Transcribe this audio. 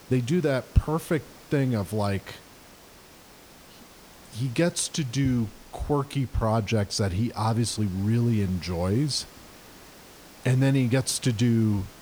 they do that perfect thing of like, he gets to do quirky projects that he obviously really enjoys and then he gets to do